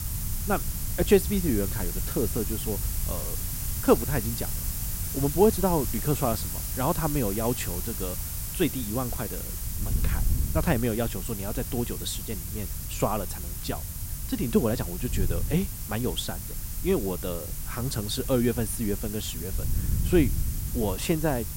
。那。H S B T 旅游卡有个特色，就是说，呃，客服他已经讲了，我们不会知道旅客刷了什么，然后他没有要求这个最低一万块的门槛，那他也没有要求说你要在多久的时间里面刷了才能交，这点对我来讲，我就觉得诶，蛮、欸、友善的，因为我的航程是二月份、四月份跟十月份，所以我现在